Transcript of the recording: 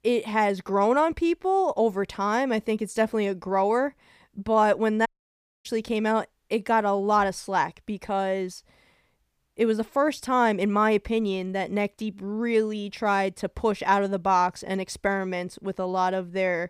it has grown on people over time. I think it's definitely a grower. But when that initially came out, it got a lot of slack because it was the first time, in my opinion, that Neck Deep really tried to push out of the box and experiment with a lot of their